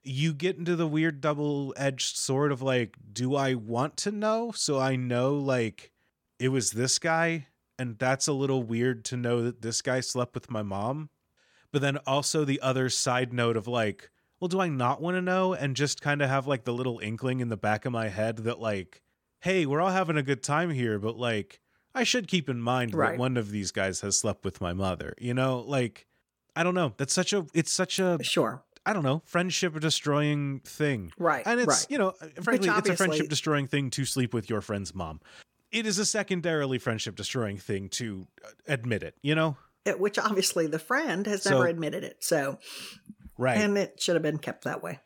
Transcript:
You get into the weird double-edged sort of like, do I want to know so I know like. It was this guy, and that's a little weird to know that this guy slept with my mom. But then also the other side note of like, well, do I not want to know? And just kind of have like the little inkling in the back of my head that like, hey, we're all having a good time here, but like I should keep in mind right. that one of these guys has slept with my mother, you know? Like, I don't know. That's such a it's such a sure, I don't know, friendship destroying thing. Right. And it's right. you know, frankly, obviously- it's a friendship destroying thing to sleep with your friend's mom. It is a secondarily friendship destroying thing to admit it, you know? It, which obviously the friend has so, never admitted it. So, right. And it should have been kept that way.